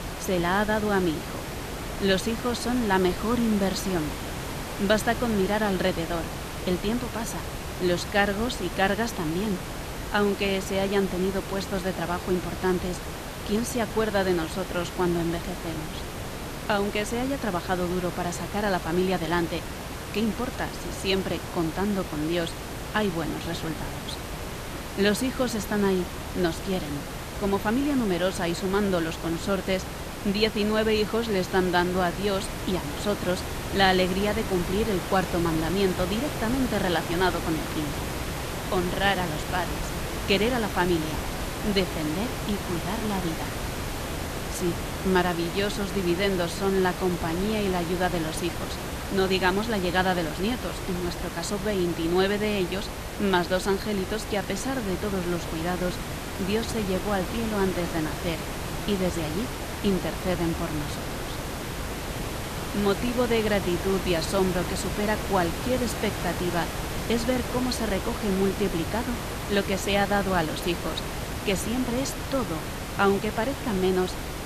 se la ha dado a mi hijo. Los hijos son la mejor inversión. Basta con mirar alrededor. El tiempo pasa. Los cargos y cargas también. Aunque se hayan tenido puestos de trabajo importantes, ¿quién se acuerda de nosotros cuando envejecemos? Aunque se haya trabajado duro para sacar a la familia adelante, ¿qué importa si siempre contando con Dios hay buenos resultados? Los hijos están ahí, nos quieren. Como familia numerosa y sumando los consortes, diecinueve hijos le están dando a Dios y a nosotros la alegría de cumplir el cuarto mandamiento directamente relacionado con el quinto honrar a los padres, querer a la familia, defender y cuidar la vida. Sí, maravillosos dividendos son la compañía y la ayuda de los hijos, no digamos la llegada de los nietos, en nuestro caso veintinueve de ellos, más dos angelitos que a pesar de todos los cuidados, Dios se llevó al cielo antes de nacer, y desde allí interceden por nosotros. Motivo de gratitud y asombro que supera cualquier expectativa es ver cómo se recoge multiplicado lo que se ha dado a los hijos, que siempre es todo, aunque parezca menos